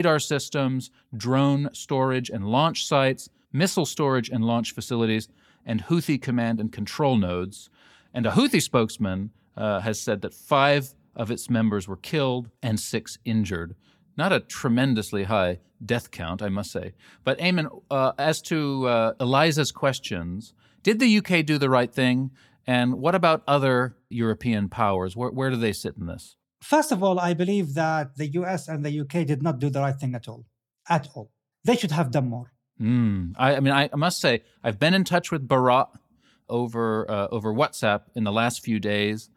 systems drone storage and launch sites missile storage and launch facilities and Houthi command and control nodes and a Houthi spokesman uh, has said that five of its members were killed and six injured not a tremendously high death count i must say but amen uh, as to uh, eliza's questions did the uk do the right thing and what about other European powers? Where, where do they sit in this? First of all, I believe that the US and the UK did not do the right thing at all, at all. They should have done more. Mm. I, I mean, I must say, I've been in touch with Barat over, uh, over WhatsApp in the last few days.